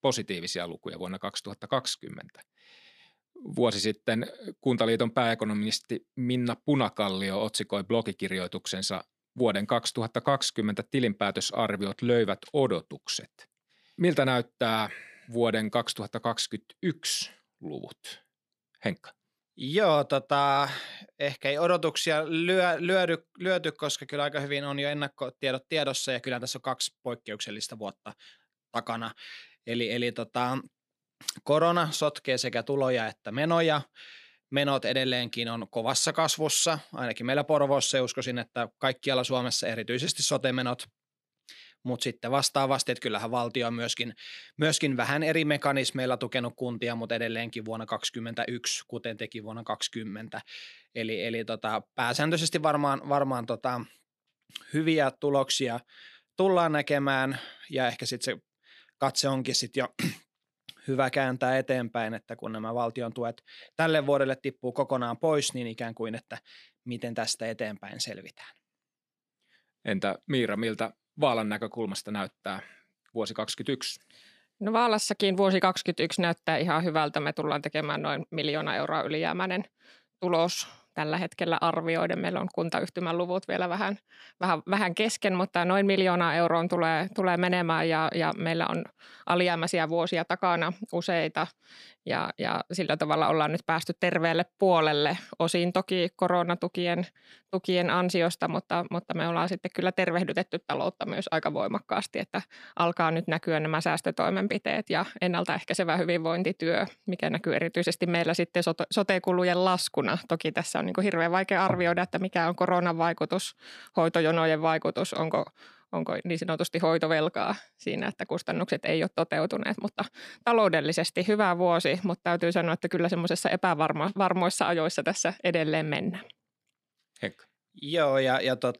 positiivisia lukuja vuonna 2020. Vuosi sitten Kuntaliiton pääekonomisti Minna Punakallio otsikoi blogikirjoituksensa Vuoden 2020 tilinpäätösarviot löivät odotukset. Miltä näyttää vuoden 2021 luvut? Henkka. Joo, tota, ehkä ei odotuksia lyöty, koska kyllä aika hyvin on jo ennakkotiedot tiedossa. Ja kyllä tässä on kaksi poikkeuksellista vuotta takana. Eli, eli tota, korona sotkee sekä tuloja että menoja menot edelleenkin on kovassa kasvussa, ainakin meillä Porvoossa uskoisin, että kaikkialla Suomessa erityisesti sote-menot, mutta sitten vastaavasti, että kyllähän valtio on myöskin, myöskin vähän eri mekanismeilla tukenut kuntia, mutta edelleenkin vuonna 2021, kuten teki vuonna 2020, eli, eli tota, pääsääntöisesti varmaan, varmaan tota, hyviä tuloksia tullaan näkemään ja ehkä sitten se katse onkin sitten jo hyvä kääntää eteenpäin, että kun nämä valtion tuet tälle vuodelle tippuu kokonaan pois, niin ikään kuin, että miten tästä eteenpäin selvitään. Entä Miira, miltä vaalan näkökulmasta näyttää vuosi 2021? No vaalassakin vuosi 2021 näyttää ihan hyvältä. Me tullaan tekemään noin miljoona euroa ylijäämäinen tulos tällä hetkellä arvioiden. Meillä on kuntayhtymän luvut vielä vähän, vähän, vähän, kesken, mutta noin miljoonaa euroon tulee, tulee menemään ja, ja meillä on alijäämäisiä vuosia takana useita ja, ja, sillä tavalla ollaan nyt päästy terveelle puolelle. Osin toki koronatukien tukien ansiosta, mutta, mutta, me ollaan sitten kyllä tervehdytetty taloutta myös aika voimakkaasti, että alkaa nyt näkyä nämä säästötoimenpiteet ja ennaltaehkäisevä hyvinvointityö, mikä näkyy erityisesti meillä sitten sote-kulujen laskuna. Toki tässä on niin hirveän vaikea arvioida, että mikä on koronan vaikutus, hoitojonojen vaikutus, onko, onko niin sanotusti hoitovelkaa siinä, että kustannukset ei ole toteutuneet, mutta taloudellisesti hyvä vuosi, mutta täytyy sanoa, että kyllä semmoisessa epävarmoissa ajoissa tässä edelleen mennään. Joo ja, ja